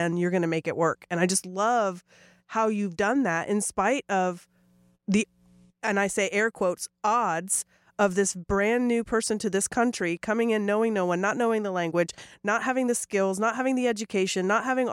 you're gonna make it work and I just love how you've done that in spite of the and I say air quotes odds of this brand new person to this country coming in knowing no one not knowing the language not having the skills not having the education not having